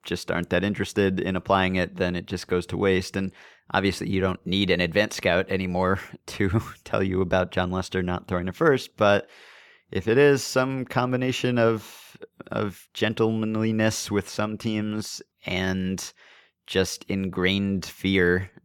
just aren't that interested in applying it then it just goes to waste and obviously you don't need an advanced scout anymore to tell you about john lester not throwing a first but if it is some combination of of gentlemanliness with some teams and just ingrained fear